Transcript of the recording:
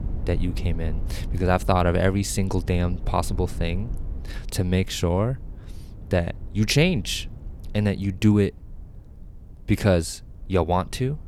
that you came in because i've thought of every single damn possible thing to make sure that you change and that you do it because you want to